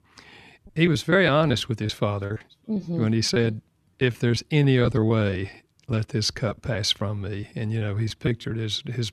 he was very honest with his father mm-hmm. when he said, If there's any other way, let this cup pass from me. And, you know, he's pictured his, his